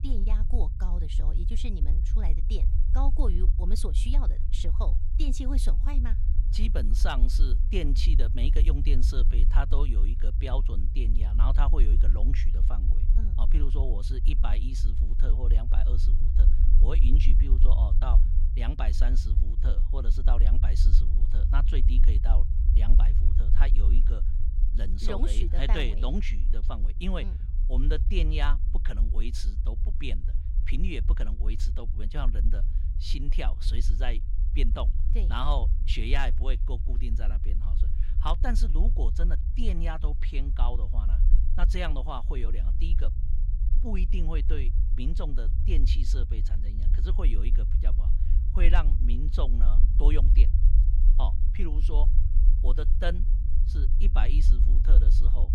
电压过高的时候，也就是你们出来的电高过于我们所需要的时候，电器会损坏吗？基本上是电器的每一个用电设备，它都有一个标准电压，然后它会有一个容许的范围。嗯，哦，譬如说我是一百一十伏特或两百二十伏特，我会允许譬如说哦到两百三十伏特，或者是到两百四十伏特，那最低可以到两百伏特，它有一个忍受的哎对容许的范围、嗯，因为我们的电压不可能维持都不变的，频率也不可能维持都不变，就像人的心跳随时在。变动，对，然后血压也不会够固定在那边哈，所以好。但是如果真的电压都偏高的话呢，那这样的话会有两个，第一个不一定会对民众的电器设备产生影响，可是会有一个比较不好，会让民众呢多用电。哦，譬如说我的灯是一百一十伏特的时候